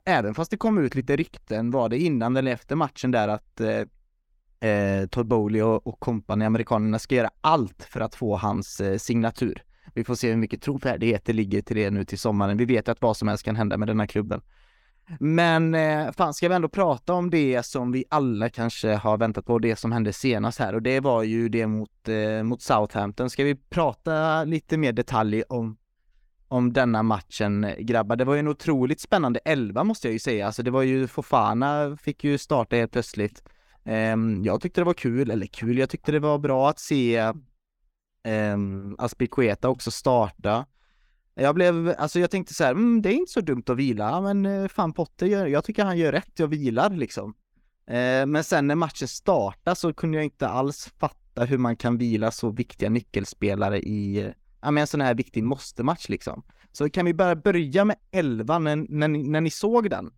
Även fast det kom ut lite rykten var det innan eller efter matchen där att... Eh, eh, Torboli och och company, amerikanerna, ska göra allt för att få hans eh, signatur. Vi får se hur mycket det ligger till det nu till sommaren. Vi vet att vad som helst kan hända med denna klubben. Men fan, ska vi ändå prata om det som vi alla kanske har väntat på, och det som hände senast här och det var ju det mot, eh, mot Southampton. Ska vi prata lite mer detalj om, om denna matchen grabbar? Det var ju en otroligt spännande elva måste jag ju säga, alltså det var ju Fofana fick ju starta helt plötsligt. Eh, jag tyckte det var kul, eller kul, jag tyckte det var bra att se Ähm, Aspicoeta också starta. Jag blev, alltså jag tänkte så här, mm, det är inte så dumt att vila, men fan Potter, gör, jag tycker han gör rätt, jag vilar liksom. Äh, men sen när matchen startar så kunde jag inte alls fatta hur man kan vila så viktiga nyckelspelare i ja, med en sån här viktig must-match, liksom. Så kan vi börja med 11, när, när, när ni såg den,